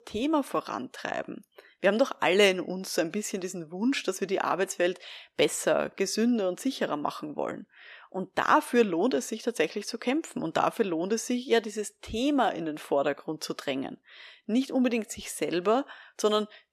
Thema vorantreiben. Wir haben doch alle in uns so ein bisschen diesen Wunsch, dass wir die Arbeitswelt besser, gesünder und sicherer machen wollen. Und dafür lohnt es sich tatsächlich zu kämpfen. Und dafür lohnt es sich ja, dieses Thema in den Vordergrund zu drängen. Nicht unbedingt sich selber, sondern